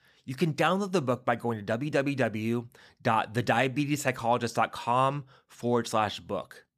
You can download the book by going to www.thediabetespsychologist.com forward slash book.